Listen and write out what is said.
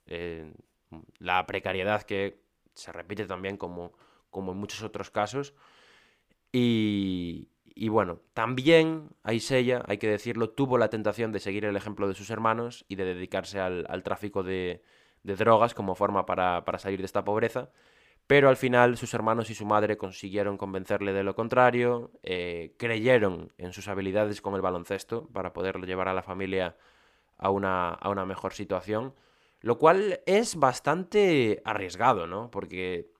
eh, la precariedad que se repite también, como, como en muchos otros casos. Y, y bueno, también Aisella, hay que decirlo, tuvo la tentación de seguir el ejemplo de sus hermanos y de dedicarse al, al tráfico de, de drogas como forma para, para salir de esta pobreza. Pero al final sus hermanos y su madre consiguieron convencerle de lo contrario, eh, creyeron en sus habilidades con el baloncesto para poderlo llevar a la familia a una, a una mejor situación. Lo cual es bastante arriesgado, ¿no? Porque